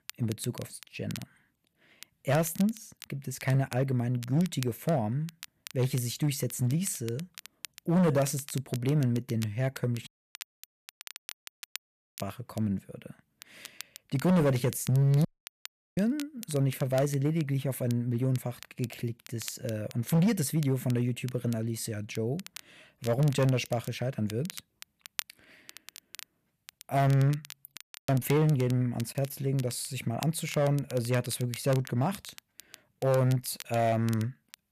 in Bezug aufs Gender. Erstens gibt es keine allgemein gültige Form, welche sich durchsetzen ließe, ohne dass es zu Problemen mit den herkömmlichen Sprache kommen würde. Die Gründe werde ich jetzt nicht ausführen, sondern ich verweise lediglich auf ein millionenfach geklicktes äh, und fundiertes Video von der YouTuberin Alicia Joe, warum Gendersprache scheitern wird. Ähm sehr empfehlen, jedem ans Herz legen, das sich mal anzuschauen. Sie hat das wirklich sehr gut gemacht. Und ähm,